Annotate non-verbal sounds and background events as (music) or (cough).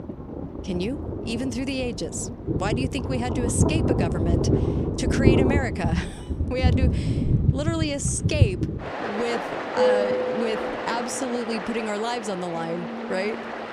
can you even through the ages why do you think we had to escape a government to create america (laughs) we had to literally escape with uh with absolutely putting our lives on the line right